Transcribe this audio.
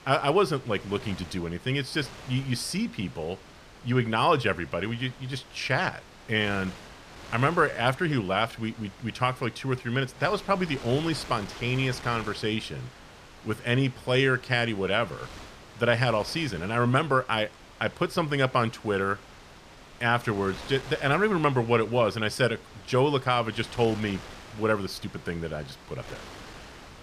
i, I wasn't like looking to do anything it's just you, you see people you acknowledge everybody we just, you just chat and i remember after he left we, we we talked for like two or three minutes that was probably the only spontaneous conversation with any player caddy whatever that i had all season and i remember i i put something up on twitter afterwards and i don't even remember what it was and i said joe lacava just told me whatever the stupid thing that I just put up there.